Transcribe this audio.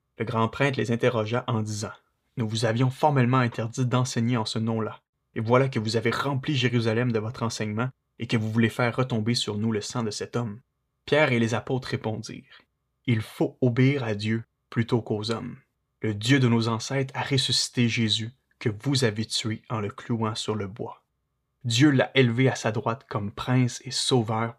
Le grand-prêtre les interrogea en disant Nous vous avions formellement interdit d'enseigner en ce nom-là. Et voilà que vous avez rempli Jérusalem de votre enseignement et que vous voulez faire retomber sur nous le sang de cet homme. Pierre et les apôtres répondirent ⁇ Il faut obéir à Dieu plutôt qu'aux hommes. Le Dieu de nos ancêtres a ressuscité Jésus que vous avez tué en le clouant sur le bois. Dieu l'a élevé à sa droite comme prince et sauveur